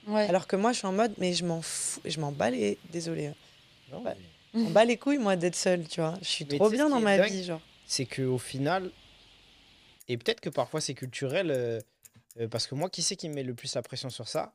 Ouais. Alors que moi, je suis en mode, mais je m'en fous, je m'en bats les... désolé. Euh. Je m'en bats on bat les couilles, moi, d'être seul, tu vois. Je suis mais trop bien dans ma vie, genre. C'est que, au final... Et peut-être que parfois, c'est culturel, euh, euh, parce que moi, qui c'est qui met le plus la pression sur ça